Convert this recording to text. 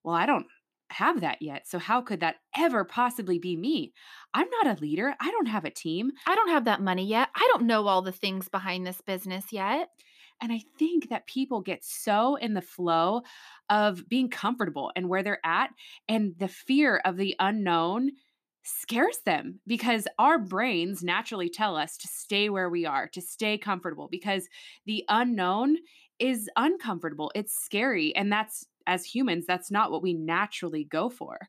well, I don't have that yet. So, how could that ever possibly be me? I'm not a leader. I don't have a team. I don't have that money yet. I don't know all the things behind this business yet. And I think that people get so in the flow of being comfortable and where they're at and the fear of the unknown scares them because our brains naturally tell us to stay where we are to stay comfortable because the unknown is uncomfortable it's scary and that's as humans that's not what we naturally go for